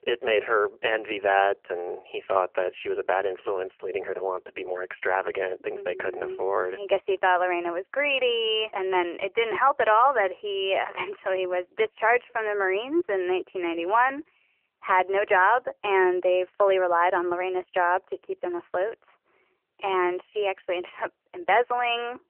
it made her envy that, and he thought that she was a bad influence, leading her to want to be more extravagant things mm-hmm. they couldn't afford. I guess he thought Lorena was greedy, and then it didn't help at all that he eventually was discharged from the Marines in 1991, had no job, and they fully relied on Lorena's job to keep them afloat, and she actually ended up embezzling